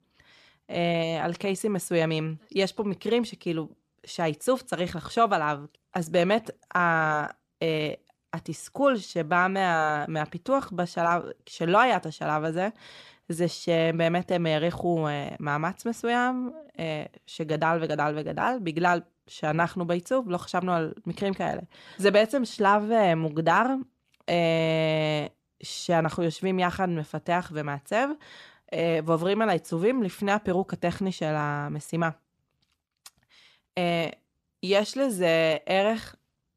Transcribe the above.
על קייסים מסוימים. יש פה מקרים שכאילו, שהעיצוב צריך לחשוב עליו. אז באמת התסכול שבא מה, מהפיתוח בשלב, שלא היה את השלב הזה, זה שבאמת הם העריכו מאמץ מסוים שגדל וגדל וגדל, בגלל שאנחנו בעיצוב, לא חשבנו על מקרים כאלה. זה בעצם שלב מוגדר, שאנחנו יושבים יחד מפתח ומעצב, ועוברים על העיצובים לפני הפירוק הטכני של המשימה. יש לזה ערך